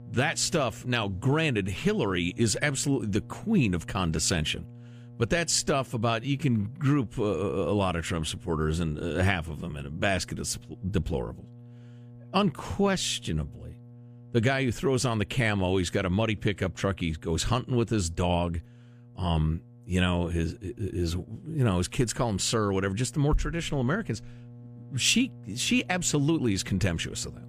that stuff now granted Hillary is absolutely the queen of condescension. But that stuff about you can group a, a lot of Trump supporters and uh, half of them in a basket of deplorable. Unquestionably the guy who throws on the camo, he's got a muddy pickup truck, he goes hunting with his dog, um, you, know, his, his, you know, his kids call him sir or whatever, just the more traditional Americans. She, she absolutely is contemptuous of them,